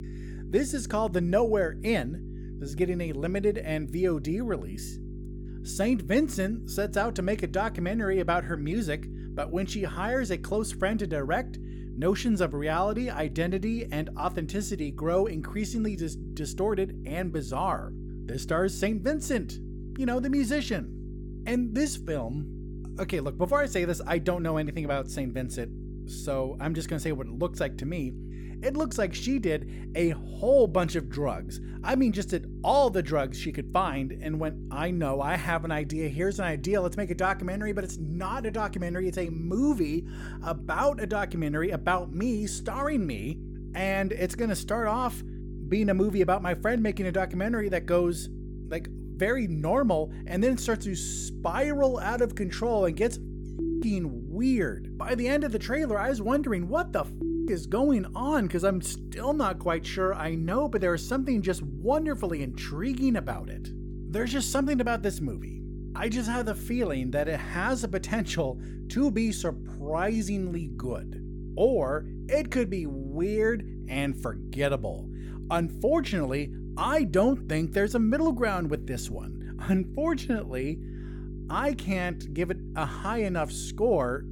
This is called The Nowhere Inn. This is getting a limited and VOD release. Saint Vincent sets out to make a documentary about her music, but when she hires a close friend to direct, notions of reality, identity, and authenticity grow increasingly dis- distorted and bizarre. This stars Saint Vincent, you know, the musician. And this film, okay, look, before I say this, I don't know anything about Saint Vincent, so I'm just going to say what it looks like to me it looks like she did a whole bunch of drugs i mean just did all the drugs she could find and when i know i have an idea here's an idea let's make a documentary but it's not a documentary it's a movie about a documentary about me starring me and it's going to start off being a movie about my friend making a documentary that goes like very normal and then starts to spiral out of control and gets f-ing weird by the end of the trailer i was wondering what the f- is going on because I'm still not quite sure. I know, but there's something just wonderfully intriguing about it. There's just something about this movie. I just have the feeling that it has a potential to be surprisingly good, or it could be weird and forgettable. Unfortunately, I don't think there's a middle ground with this one. Unfortunately, I can't give it a high enough score